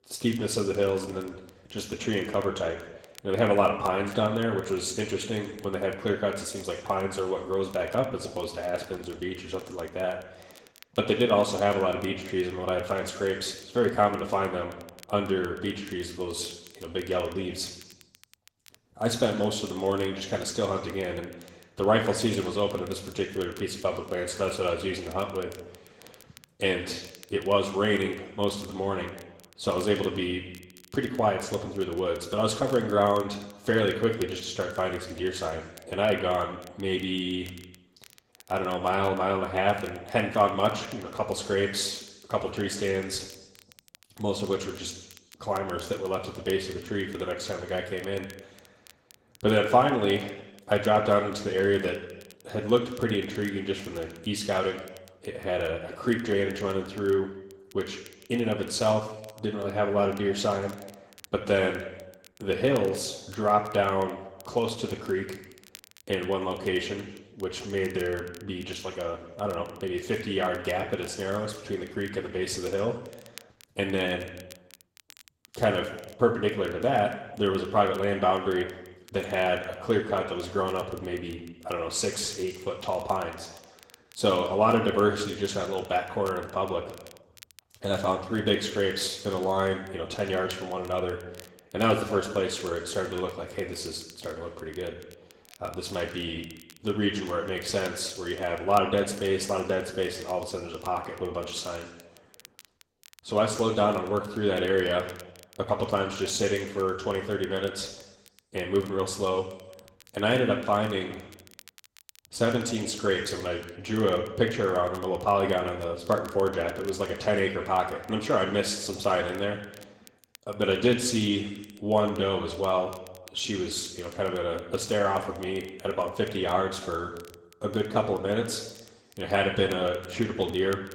steepness of the hills, and then just the tree and cover type. You know, they have a lot of pines down there, which was interesting. When they have clear cuts, it seems like pines are what grows back up as opposed to aspens or beech or something like that. But they did also have a lot of beech trees and when I'd find scrapes, it was very common to find them under beech trees, those, you know, big yellow leaves. I spent most of the morning just kind of still hunting in and the rifle season was open in this particular piece of public land, so that's what I was using to hunt with. And it was raining most of the morning, so I was able to be pretty quiet slipping through the woods. But I was covering ground fairly quickly just to start finding some deer sign. And I had gone maybe, I don't know, a mile, a mile and a half, and hadn't found much. You know, a couple scrapes, a couple tree stands, most of which were just climbers that were left at the base of the tree for the next time the guy came in. But then finally, I dropped down into the area that had looked pretty intriguing just from the e scouting it had a, a creek drainage running through which in and of itself didn't really have a lot of deer sign but then the hills dropped down close to the creek in one location which made there be just like a i don't know maybe a 50 yard gap at its narrowest between the creek and the base of the hill and then kind of perpendicular to that there was a private land boundary that had a clear cut that was grown up with maybe i don't know six eight foot tall pines so, a lot of diversity just in that little back corner of the public. And I found three big scrapes in a line, you know, 10 yards from one another. And that was the first place where it started to look like, hey, this is starting to look pretty good. Uh, this might be the region where it makes sense, where you have a lot of dead space, a lot of dead space, and all of a sudden there's a pocket with a bunch of sign. So, I slowed down and worked through that area a couple times, just sitting for 20, 30 minutes and moving real slow. And I ended up finding. Seventeen scrapes, and when I drew a picture on them, a little polygon on the Spartan Forge app, it was like a ten-acre pocket. And I'm sure I missed some sign in there, uh, but I did see one doe as well. She was, you know, kind of in a, a stare off with me at about fifty yards for a good couple of minutes. You know, had it been a shootable deer,